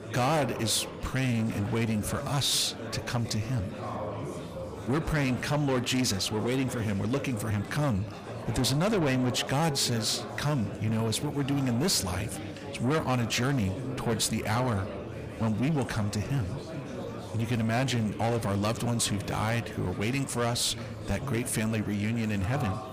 God is praying and waiting for us to come to Him. We're praying, come, Lord Jesus, we're waiting for Him, we're looking for Him, come. But there's another way in which God says, Come, you know, is what we're doing in this life. So we're on a journey towards the hour when we will come to Him. And you can imagine all of our loved ones who've died, who are waiting for us. That great family reunion in